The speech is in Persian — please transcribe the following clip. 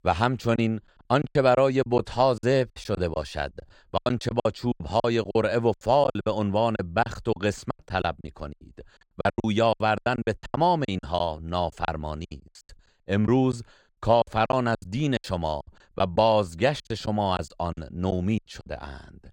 و همچنین آنچه برای بتها ذبح شده باشد و آنچه با چوبهای قرعه و فال به عنوان بخت و قسمت طلب می کنید و روی آوردن به تمام اینها نافرمانی است امروز کافران از دین شما و بازگشت شما از آن نومید شده اند